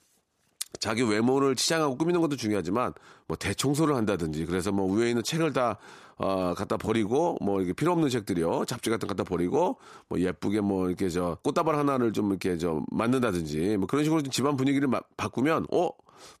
자기 외모를 치장하고 꾸미는 것도 중요하지만, 뭐, 대청소를 한다든지, 그래서 뭐, 위에 있는 책을 다, 어, 갖다 버리고, 뭐, 이렇게 필요없는 책들이요. 잡지 같은 거 갖다 버리고, 뭐, 예쁘게 뭐, 이렇게 저, 꽃다발 하나를 좀, 이렇게 저, 만든다든지, 뭐, 그런 식으로 좀 집안 분위기를 마, 바꾸면, 어?